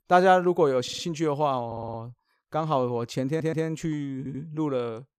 大家如果有兴趣的话哦，刚好我前天去录